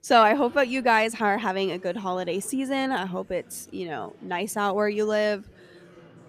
So, I hope that you guys are having a good holiday season. I hope it's, you know, nice out where you live.